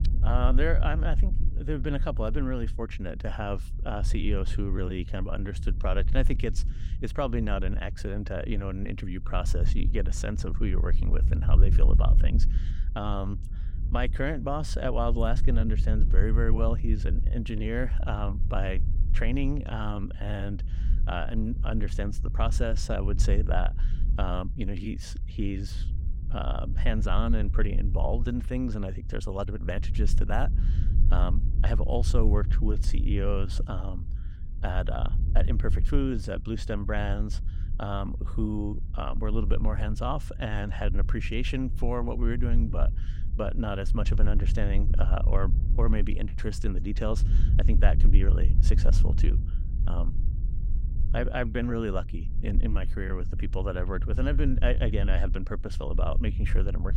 hmm. uh, there, I'm, I think there have been a couple. I've been really fortunate to have uh, CEOs who really kind of understood product, and I think it's it's probably not an accident at, you know in an interview process you get a sense of who you're working with and how they feel about things. Um, my current boss at Wild Alaskan understands very, very well. He's an engineer uh, by training um, and, uh, and understands the process. I would say that um, you know he's he's uh, hands-on and pretty involved in things, and I think there's a lot of advantages to that. Um, I have also worked with CEOs um, at uh, at Imperfect Foods, at Bluestem Brands, um, who uh, were a little bit more hands-off and had an appreciation for what we were doing, but. But not as much of an understanding uh, or or maybe interest in the details. I think that could be really successful too. Um, I've I've been really lucky in in my career with the people that I've worked with, and I've been I, again I have been purposeful about making sure that I'm